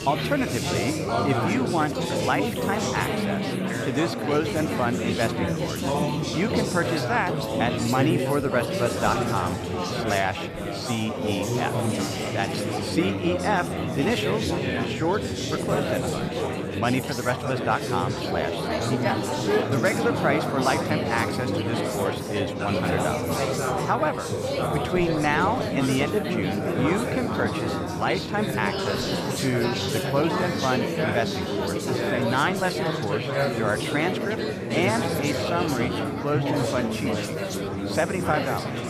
Alternatively, if you want lifetime access to this closed-end fund investing course, you can purchase that at moneyfortherestofus.com/cef that's CEF, the initials that's short for closed-end funds, moneyfortherestofus.com slash CEF. The regular price for lifetime access to this course is $100. However, between now and the end of June, you can purchase lifetime access to the closed-end fund investing course. This is a nine-lesson course. There are transcripts and a summary closed-end fund cheat sheet, $75.